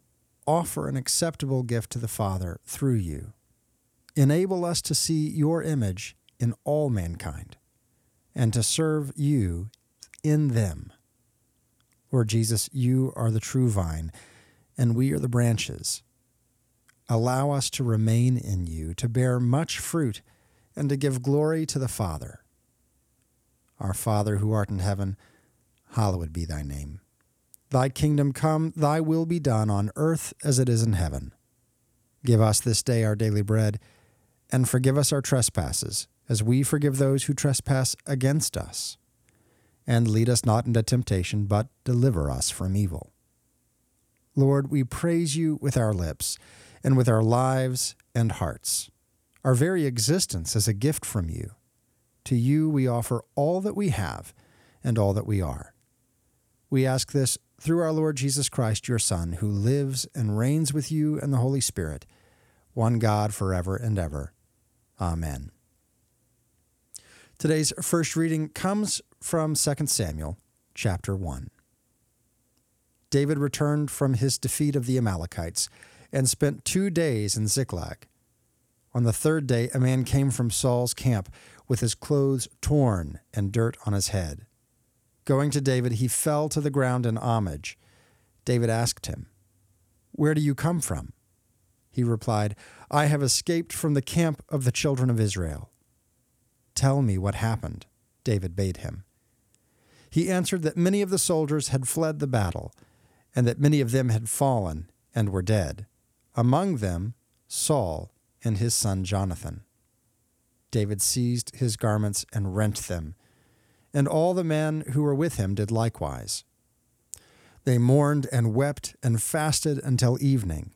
offer an acceptable gift to the Father through you. Enable us to see your image in all mankind and to serve you in them. Lord Jesus, you are the true vine and we are the branches. Allow us to remain in you, to bear much fruit. And to give glory to the Father. Our Father who art in heaven, hallowed be thy name. Thy kingdom come, thy will be done on earth as it is in heaven. Give us this day our daily bread, and forgive us our trespasses, as we forgive those who trespass against us. And lead us not into temptation, but deliver us from evil. Lord, we praise you with our lips, and with our lives and hearts. Our very existence is a gift from you. To you, we offer all that we have, and all that we are. We ask this through our Lord Jesus Christ, your Son, who lives and reigns with you and the Holy Spirit, one God, forever and ever. Amen. Today's first reading comes from Second Samuel, chapter one. David returned from his defeat of the Amalekites, and spent two days in Ziklag. On the third day, a man came from Saul's camp with his clothes torn and dirt on his head. Going to David, he fell to the ground in homage. David asked him, Where do you come from? He replied, I have escaped from the camp of the children of Israel. Tell me what happened, David bade him. He answered that many of the soldiers had fled the battle and that many of them had fallen and were dead. Among them, Saul, and his son Jonathan. David seized his garments and rent them, and all the men who were with him did likewise. They mourned and wept and fasted until evening